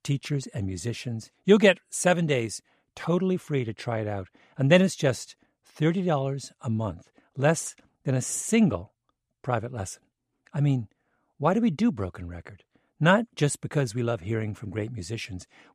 teachers and musicians. You'll get seven days totally free to try it out. And then it's just $30 a month, less than a single private lesson. I mean, why do we do Broken Record? Not just because we love hearing from great musicians,